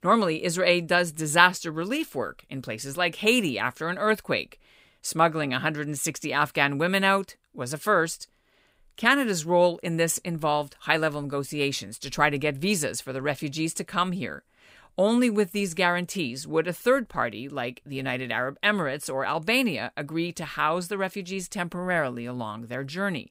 Normally, Israel Aid does disaster relief work in places like Haiti after an earthquake. Smuggling 160 Afghan women out was a first. Canada's role in this involved high-level negotiations to try to get visas for the refugees to come here. Only with these guarantees would a third party, like the United Arab Emirates or Albania, agree to house the refugees temporarily along their journey.